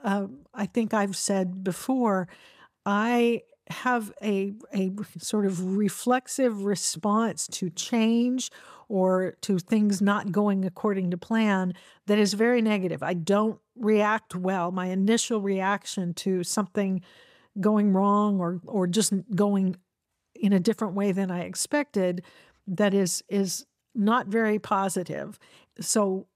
Uh, I think I've said before, I have a, a sort of reflexive response to change or to things not going according to plan that is very negative. I don't react well my initial reaction to something going wrong or or just going in a different way than i expected that is is not very positive so